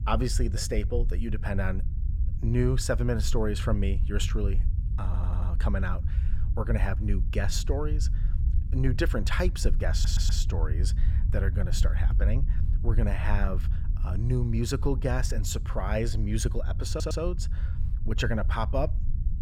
obviously the staple that you depend on, new seven minute stories from me. Yours truly uh, coming out. We're gonna have new guest stories, new different types of guest stories that are gonna start happening. We're gonna have uh, new musical guests and surprise musical episodes, which are gonna pop up.